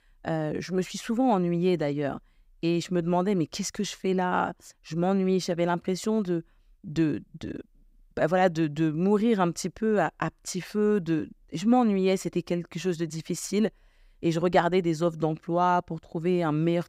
je me suis souvent ennuyée d'ailleurs, et je me demandais mais qu'est-ce que je fais là Je m'ennuie. J'avais l'impression de, de, de bah, voilà, de, de mourir un petit peu à, à petit feu. De... Je m'ennuyais, c'était quelque chose de difficile, et je regardais des offres d'emploi pour trouver un meilleur